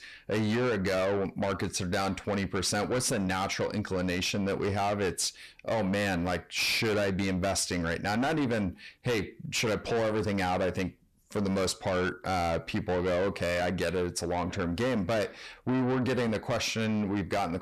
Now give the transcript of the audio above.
a year ago, markets are down 20%. What's the natural inclination that we have? It's, oh man, like, should I be investing right now? Not even, hey, should I pull everything out? I think for the most part, uh, people go, okay, I get it. It's a long term game. But we were getting the question we've gotten the